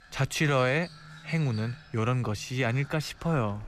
자취러의 행운은 요런 것이 아닐까 싶어요.